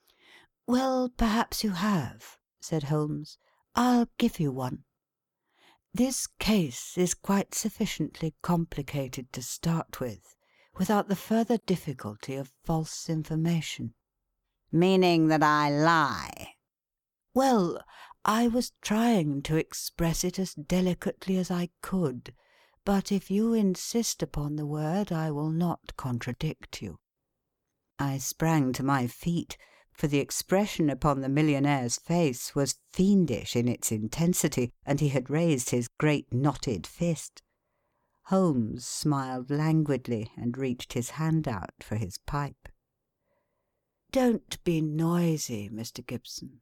well perhaps you have said holmes i'll give you one this case is quite sufficiently complicated to start with without the further difficulty of false information meaning that i lie. well. I was trying to express it as delicately as I could, but if you insist upon the word, I will not contradict you. I sprang to my feet, for the expression upon the millionaire's face was fiendish in its intensity, and he had raised his great knotted fist. Holmes smiled languidly and reached his hand out for his pipe. Don't be noisy, Mr Gibson.